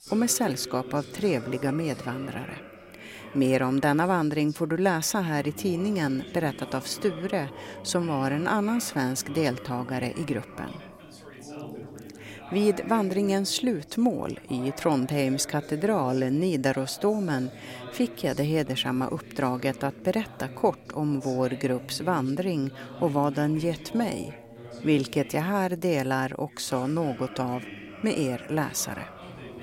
och med sällskap av trevliga medvandrare. Mer om denna vandring får du läsa här i tidningen berättat av Sture som var en annan svensk deltagare i gruppen. Vid vandringens slutmål i Trondheims katedral Nidarosdomen fick jag det hedersamma uppdraget att berätta kort om vår grupps vandring och vad den gett mig, vilket jag här delar också något av med er läsare.